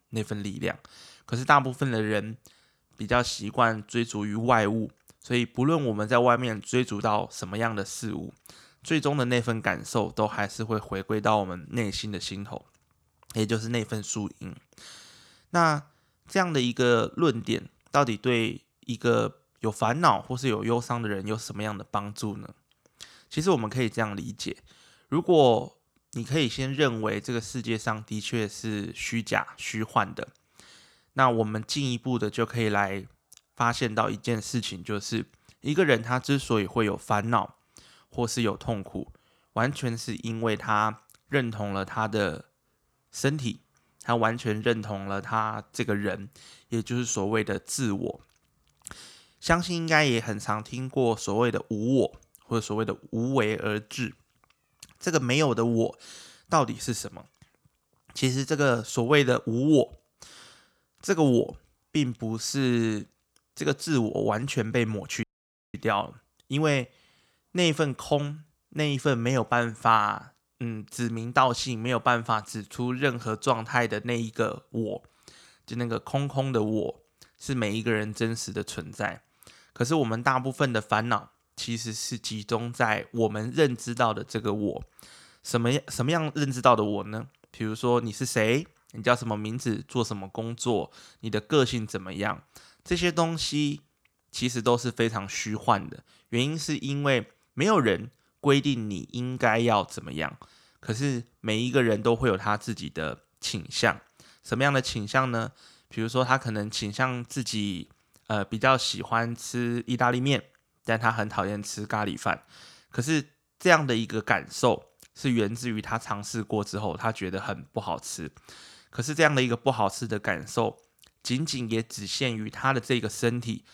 那份力量。可是大部分的人比较习惯追逐于外物，所以不论我们在外面追逐到什么样的事物，最终的那份感受都还是会回归到我们内心的心头，也就是那份输赢。那这样的一个论点，到底对一个？有烦恼或是有忧伤的人有什么样的帮助呢？其实我们可以这样理解：如果你可以先认为这个世界上的确是虚假、虚幻的，那我们进一步的就可以来发现到一件事情，就是一个人他之所以会有烦恼或是有痛苦，完全是因为他认同了他的身体，他完全认同了他这个人，也就是所谓的自我。相信应该也很常听过所谓的无我，或者所谓的无为而治。这个没有的我，到底是什么？其实这个所谓的无我，这个我，并不是这个自我完全被抹去掉了，因为那一份空，那一份没有办法，嗯，指名道姓没有办法指出任何状态的那一个我，就那个空空的我，是每一个人真实的存在。可是我们大部分的烦恼，其实是集中在我们认知到的这个我，什么样什么样认知到的我呢？比如说你是谁，你叫什么名字，做什么工作，你的个性怎么样，这些东西其实都是非常虚幻的。原因是因为没有人规定你应该要怎么样，可是每一个人都会有他自己的倾向，什么样的倾向呢？比如说他可能倾向自己。呃，比较喜欢吃意大利面，但他很讨厌吃咖喱饭。可是这样的一个感受是源自于他尝试过之后，他觉得很不好吃。可是这样的一个不好吃的感受，仅仅也只限于他的这个身体